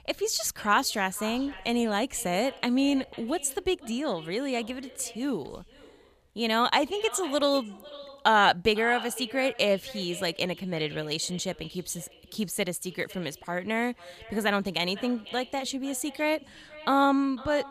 if he's just cross dressing and he likes it, I mean, what's the big deal? Really? I give it a two. You know, I think it's a little uh bigger of a secret if he's like in a committed relationship and keeps his keeps it a secret from his partner because I don't think anything like that should be a secret. Um but